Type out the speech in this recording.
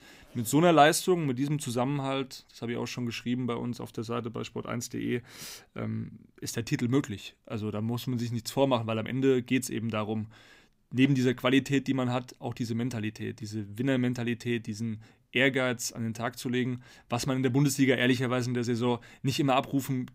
Mit so einer Leistung, mit diesem Zusammenhalt, das habe ich auch schon geschrieben bei uns auf der Seite bei Sport1.de, ähm, ist der Titel möglich. Also da muss man sich nichts vormachen, weil am Ende geht es eben darum, neben dieser Qualität, die man hat, auch diese Mentalität, diese Winner-Mentalität, diesen... Ehrgeiz an den Tag zu legen, was man in der Bundesliga ehrlicherweise in der Saison nicht immer abrufen